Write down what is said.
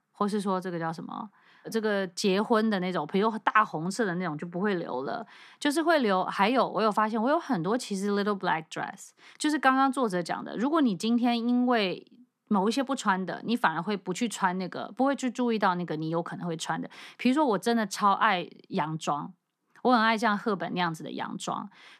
，或是说这个叫什么？这个结婚的那种，比如大红色的那种就不会留了，就是会留。还有我有发现，我有很多其实 little black dress，就是刚刚作者讲的，如果你今天因为某一些不穿的，你反而会不去穿那个，不会去注意到那个你有可能会穿的。比如说，我真的超爱洋装，我很爱像赫本那样子的洋装